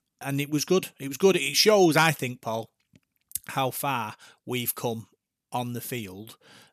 and it was good. It was good. It shows, I think, Paul, how far we've come on the field